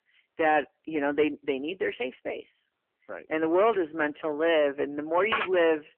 that you know they they need their safe space. Right. And the world is meant to live. And the more you live,